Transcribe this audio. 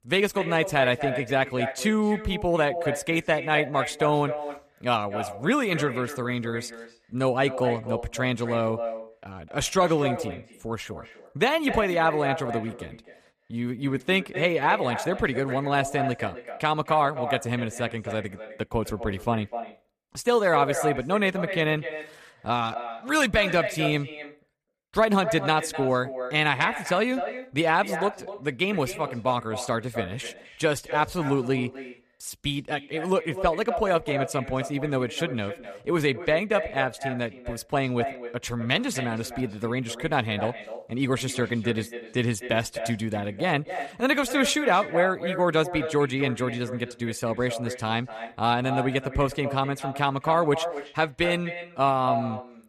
Vegas Golden Knights had, I think, exactly two people that could skate that night. Mark Stone uh, was really injured versus the Rangers. No Eichel, no Petrangelo. Uh, a struggling team for sure. Then you play the Avalanche over the weekend. You, you would think, hey, Avalanche, they're pretty good. Won the last Stanley Cup. Kamakar, we'll get to him in a second because I think the quotes were pretty funny. Still there, obviously, but no Nathan McKinnon. Uh, really banged up team. Dryden Hunt did not score. And I have to tell you, the Avs looked, the game was fucking bonkers start to finish. Just absolutely speed it, lo- it felt like a playoff game at some points even though it shouldn't have it was a banged up Avs team that was playing with a tremendous amount of speed that the rangers could not handle and igor shisterkin did his did his best to do that again and then it goes to a shootout where igor does beat georgie and georgie doesn't get to do his celebration this time uh, and then we get the postgame comments from cal McCarr, which have been um